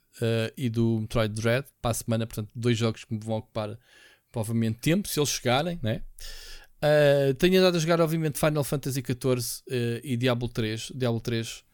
uh, e do Metroid Dread para a semana portanto dois jogos que me vão ocupar provavelmente tempo se eles chegarem é? Né? Uh, tenho andado a jogar obviamente Final Fantasy XIV uh, E Diablo 3, Diablo 3